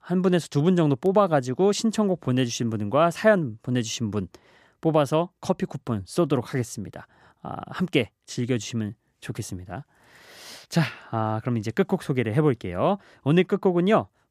한 분에서 두분 정도 뽑아가지고 신청곡 보내주신 분과 사연 보내주신 분 뽑아서 커피 쿠폰 쏘도록 하겠습니다. 아 함께 즐겨주시면 좋겠습니다. 자아 그럼 이제 끝곡 소개를 해볼게요. 오늘 끝 곡은요.